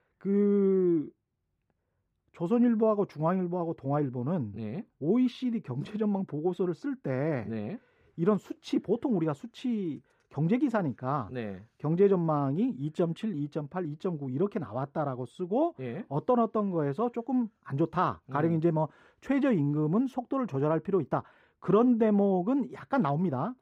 그. 조선일보하고 중앙일보하고 동아일보는 네. OECD 경제전망 보고서를 쓸때 네. 이런 수치 보통 우리가 수치 경제기사니까 네. 경제전망이 2.7, 2.8, 2.9 이렇게 나왔다라고 쓰고 네. 어떤 어떤 거에서 조금 안 좋다 가령 네. 이제 뭐 최저임금은 속도를 조절할 필요 있다 그런 대목은 약간 나옵니다